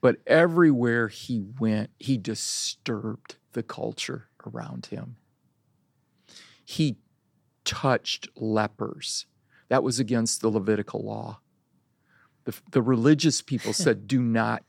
but everywhere he went he disturbed the culture around him he touched lepers that was against the Levitical law. The, the religious people said, do not